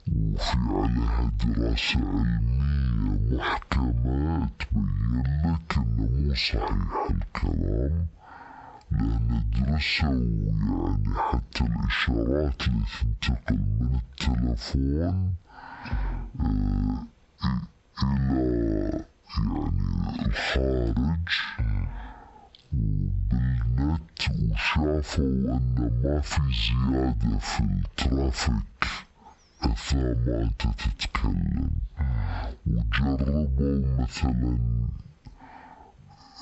وفي عليها دراسه علميه محكمه تبين لك انه مو صحيح الكلام لان درسوا يعني حتى الاشارات اللي تنتقل من التلفون آه الى يعني الخارج م. وبالنت وشافوا انه ما في زياده في الترافيك اثناء ما انت تتكلم مم. وجربوا مثلا